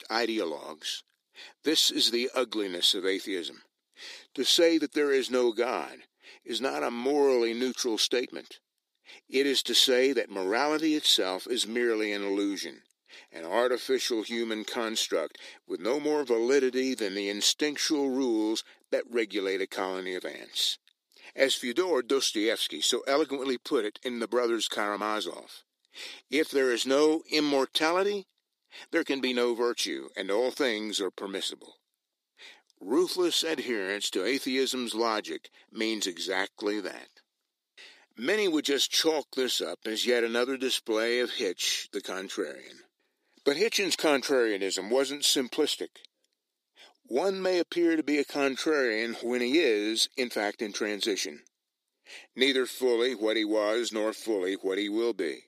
ideologues. This is the ugliness of atheism. To say that there is no God is not a morally neutral statement. It is to say that morality itself is merely an illusion, an artificial human construct with no more validity than the instinctual rules that regulate a colony of ants. As Fyodor Dostoevsky so eloquently put it in The Brothers Karamazov If there is no immortality, there can be no virtue and all things are permissible ruthless adherence to atheism's logic means exactly that many would just chalk this up as yet another display of hitch the contrarian but hitchin's contrarianism wasn't simplistic one may appear to be a contrarian when he is in fact in transition neither fully what he was nor fully what he will be